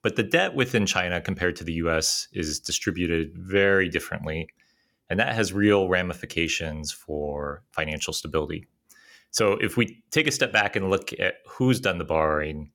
But the debt within China compared to the US is distributed very differently. And that has real ramifications for financial stability. So, if we take a step back and look at who's done the borrowing,